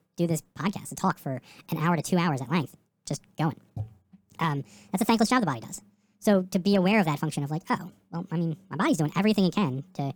do this podcast, to talk for an hour to two hours at length, just going. Um, that's a thankless job the body does. So to be aware of that function of like, oh, well, I mean, my body's doing everything it can to